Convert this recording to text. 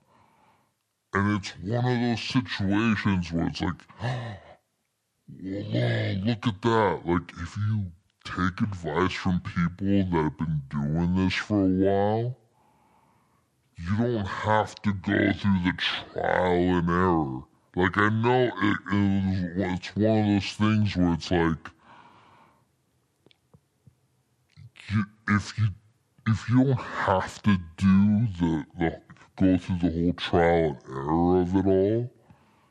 And it's one of those situations where it's like. Well, oh, Look at that. Like, if you take advice from people that have been doing this for a while, you don't have to go through the trial and error. Like, I know it's one of those things where it's like, if you if you don't have to do the, the go through the whole trial and error of it all,